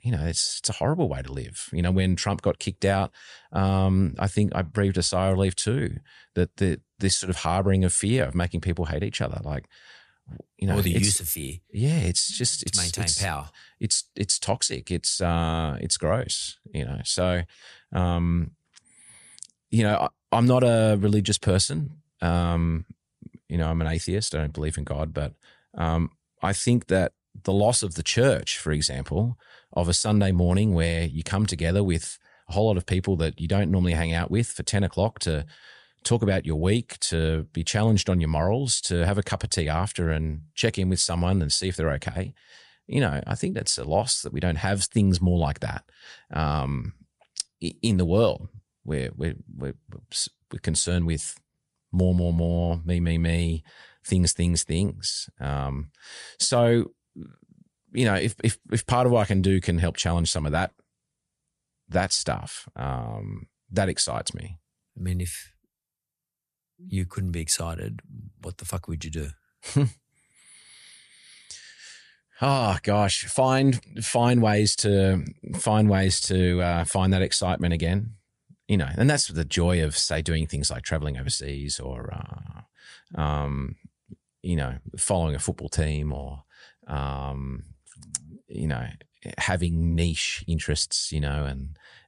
You know, it's, it's a horrible way to live. You know, when Trump got kicked out, um, I think I breathed a sigh of relief too. That the this sort of harboring of fear of making people hate each other, like you know, or the it's, use of fear, yeah, it's just to it's maintain it's, power. It's it's toxic. It's uh, it's gross. You know, so um, you know, I, I'm not a religious person. Um, you know, I'm an atheist. I don't believe in God, but um, I think that the loss of the church, for example. Of a Sunday morning, where you come together with a whole lot of people that you don't normally hang out with, for ten o'clock to talk about your week, to be challenged on your morals, to have a cup of tea after and check in with someone and see if they're okay. You know, I think that's a loss that we don't have things more like that um, in the world. We're we're we we're, we're concerned with more, more, more, me, me, me, things, things, things. Um, so. You know, if, if, if part of what I can do can help challenge some of that that stuff, um, that excites me. I mean, if you couldn't be excited, what the fuck would you do? oh, gosh, find find ways to find ways to uh, find that excitement again. You know, and that's the joy of say doing things like traveling overseas or, uh, um, you know, following a football team or, um you know having niche interests you know and,